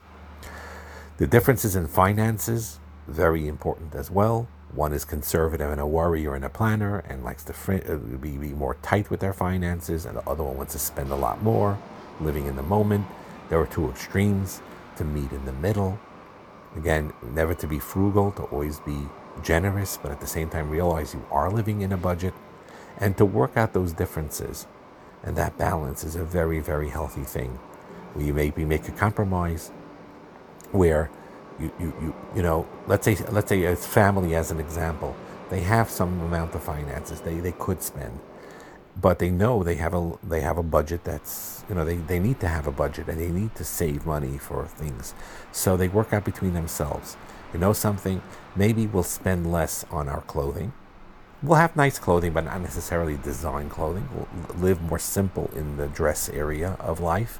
The differences in finances, very important as well. One is conservative and a worrier and a planner and likes to be more tight with their finances, and the other one wants to spend a lot more. Living in the moment. There are two extremes to meet in the middle. Again, never to be frugal, to always be generous, but at the same time realize you are living in a budget. And to work out those differences and that balance is a very, very healthy thing. Where you maybe make a compromise where you, you you you know, let's say let's say a family as an example, they have some amount of finances they, they could spend. But they know they have a they have a budget that's you know they, they need to have a budget and they need to save money for things. So they work out between themselves. You know something, maybe we'll spend less on our clothing. We'll have nice clothing, but not necessarily design clothing. We'll live more simple in the dress area of life.